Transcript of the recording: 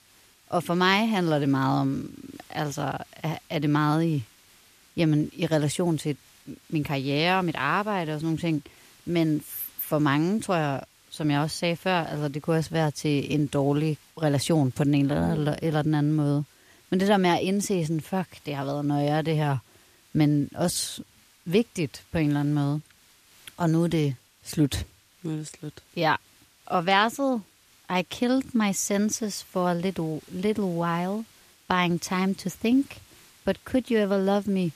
Og for mig handler det meget om, altså er det meget i, jamen, i relation til min karriere og mit arbejde og sådan nogle ting. Men f- for mange, tror jeg, som jeg også sagde før, altså det kunne også være til en dårlig relation på den ene eller, andre, eller, eller den anden måde. Men det der med at indse sådan, fuck, det har været noget af det her, men også vigtigt på en eller anden måde. Og nu er det slut. Nu er det slut. Ja. Og verset, I killed my senses for a little, little while, buying time to think, but could you ever love me